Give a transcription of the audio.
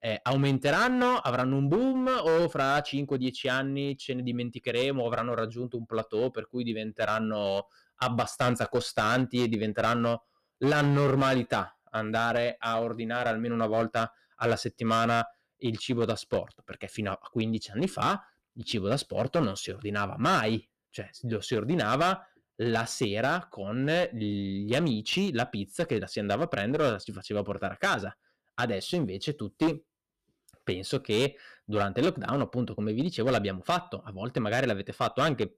Eh, aumenteranno, avranno un boom o fra 5-10 anni ce ne dimenticheremo? Avranno raggiunto un plateau per cui diventeranno abbastanza costanti e diventeranno la normalità andare a ordinare almeno una volta alla settimana il cibo da sport. Perché fino a 15 anni fa il cibo da sport non si ordinava mai, cioè lo si ordinava la sera con gli amici, la pizza che la si andava a prendere e la si faceva portare a casa. Adesso invece tutti penso che durante il lockdown, appunto, come vi dicevo, l'abbiamo fatto, a volte magari l'avete fatto anche